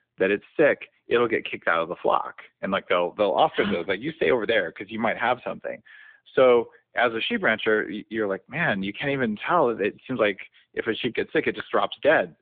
That it's sick, it'll get kicked out of the flock. And like they'll they'll ostracize, like you stay over there because you might have something. So as a sheep rancher, you're like, Man, you can't even tell. It seems like if a sheep gets sick, it just drops dead.